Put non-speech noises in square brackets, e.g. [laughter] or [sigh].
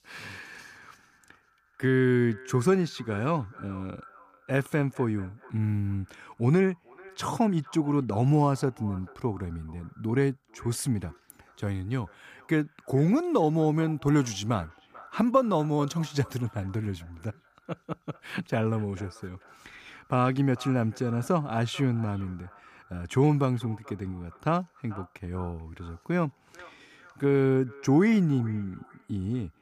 [laughs] 그 조선희 씨가요. 어, FM4U, 음, 오늘 처음 이쪽으로 넘어와서 듣는 프로그램인데, 노래 좋습니다. 저희는요, 그, 공은 넘어오면 돌려주지만, 한번 넘어온 청취자들은안 돌려줍니다. [laughs] 잘 넘어오셨어요. 방학이 며칠 남지 않아서 아쉬운 마음인데, 좋은 방송 듣게 된것 같아, 행복해요. 그러셨고요. 그, 조이 님이,